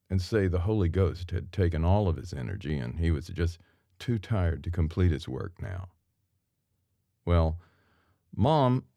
and say the Holy Ghost had taken all of his energy and he was just too tired to complete his work now. Well, Mom